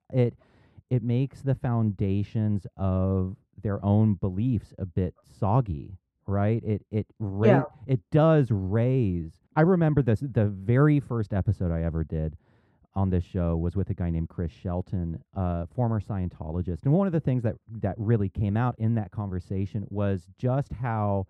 it it makes the foundations of their own beliefs a bit soggy right it it yeah. ra- it does raise i remember this the very first episode i ever did on this show was with a guy named chris shelton a uh, former scientologist and one of the things that that really came out in that conversation was just how